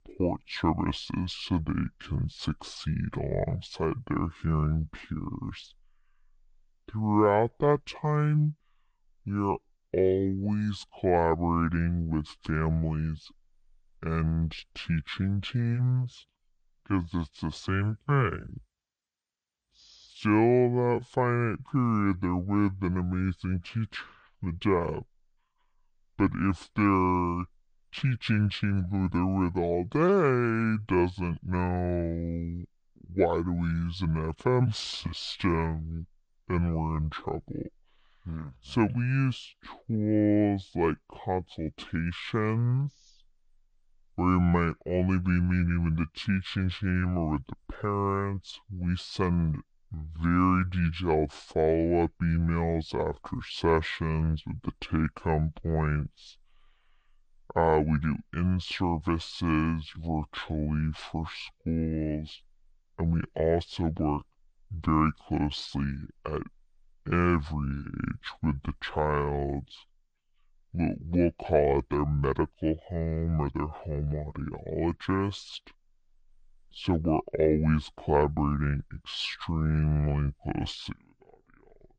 services so they can succeed alongside their hearing peers. Throughout that time, we are always collaborating with families and teaching teams because it's the same thing. Still, that finite period, they're with an amazing teacher of the deaf. But if they're Teaching team who they're with all day doesn't know why do we use an FM system and we're in trouble. Mm-hmm. So we use tools like consultations, where you might only be meeting with the teaching team or with the parents. We send very detailed follow up emails after sessions with the take home points. Uh, we do in services virtually for schools, and we also work very closely at every age with the child. We'll, we'll call it their medical home or their home audiologist so we're always collaborating extremely closely with